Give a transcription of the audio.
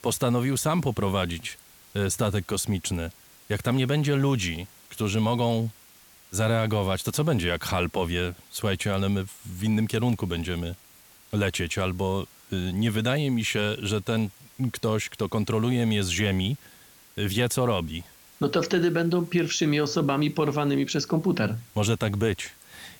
postanowił sam poprowadzić statek kosmiczny. Jak tam nie będzie ludzi, którzy mogą zareagować, to co będzie, jak Hal powie: Słuchajcie, ale my w innym kierunku będziemy lecieć? Albo nie wydaje mi się, że ten ktoś, kto kontroluje mnie z Ziemi, wie, co robi. No, to wtedy będą pierwszymi osobami porwanymi przez komputer. Może tak być.